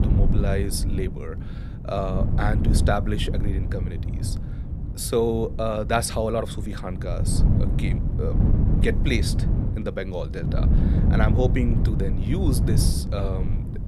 to mobilize labor, uh, and to establish agrarian communities. So uh, that's how a lot of Sufi khankas uh, came uh, get placed in the Bengal Delta, and I'm hoping to then use this um,